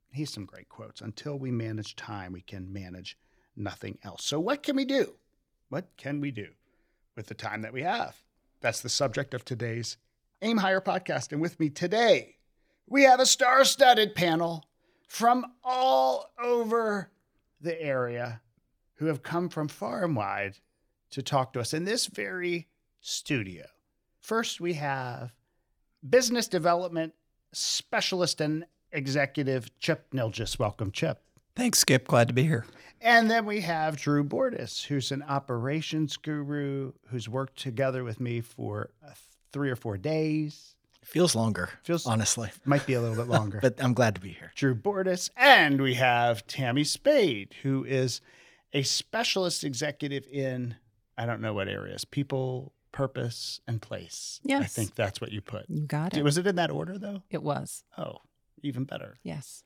he's some great quotes. until we manage time, we can manage nothing else. so what can we do? what can we do with the time that we have? that's the subject of today's aim higher podcast and with me today. we have a star-studded panel from all over the area who have come from far and wide to talk to us in this very studio. first, we have business development. Specialist and executive Chip Nilgis. welcome Chip. Thanks, Skip. Glad to be here. And then we have Drew Bordis, who's an operations guru who's worked together with me for three or four days. Feels longer. Feels honestly might be a little bit longer. but I'm glad to be here, Drew Bordis. And we have Tammy Spade, who is a specialist executive in I don't know what areas people. Purpose and place. Yes. I think that's what you put. You got it. Was it in that order though? It was. Oh, even better. Yes.